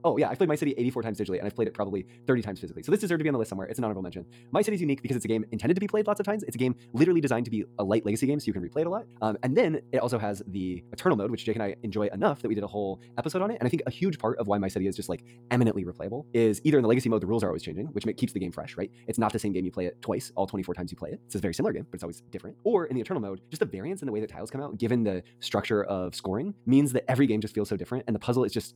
Oh, yeah, I've played My City 84 times digitally and I've played it probably 30 times physically. So this deserved to be on the list somewhere. It's an honorable mention. My City is unique because it's a game intended to be played lots of times. It's a game literally designed to be a light legacy game so you can replay it a lot. Um, and then it also has the eternal mode, which Jake and I enjoy enough that we did a whole episode on it. And I think a huge part of why My City is just like. Eminently replayable is either in the legacy mode, the rules are always changing, which make, keeps the game fresh, right? It's not the same game, you play it twice, all 24 times you play it. It's a very similar game, but it's always different. Or in the eternal mode, just the variance in the way that tiles come out, given the structure of scoring, means that every game just feels so different. And the puzzle is just